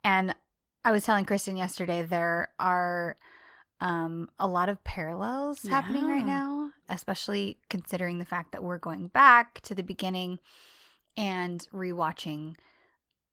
and I was telling Kristen yesterday, there are um a lot of parallels yeah. happening right now, especially considering the fact that we're going back to the beginning and rewatching